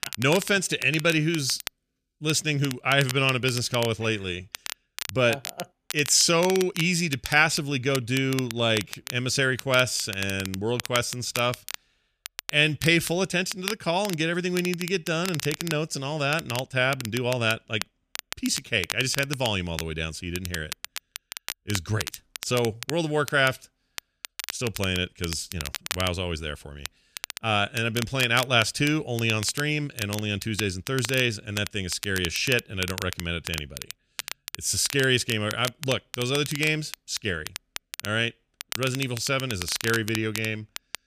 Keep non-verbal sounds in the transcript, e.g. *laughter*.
no offense to anybody who's listening who I have been on a business call with lately, but *laughs* it's so easy to passively go do like emissary quests and world quests and stuff and pay full attention to the call and get everything we need to get done and taking notes and all that and alt-tab and do all that like piece of cake i just had the volume all the way down so you didn't hear it is great so world of warcraft still playing it because you know wow's always there for me uh, and i've been playing outlast 2 only on stream and only on tuesdays and thursdays and that thing is scary as shit and i don't recommend it to anybody it's the scariest game ever. I, look, those other two games, scary, all right. Resident Evil Seven is a scary video game.